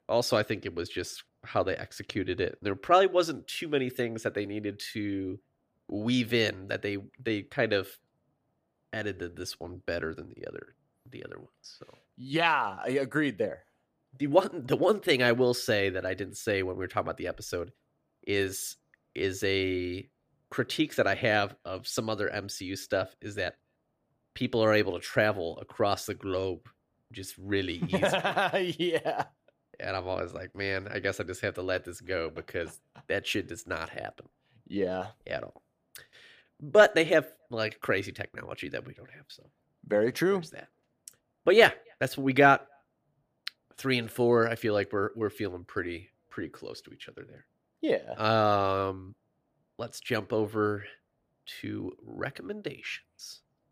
also I think it was just how they executed it. There probably wasn't too many things that they needed to weave in that they they kind of Edited this one better than the other the other ones. So yeah, I agreed there. The one the one thing I will say that I didn't say when we were talking about the episode is is a critique that I have of some other MCU stuff is that people are able to travel across the globe just really easy. yeah. And I'm always like, man, I guess I just have to let this go because that shit does not happen. Yeah. At all but they have like crazy technology that we don't have so very true that. but yeah that's what we got 3 and 4 i feel like we're we're feeling pretty pretty close to each other there yeah um let's jump over to recommendations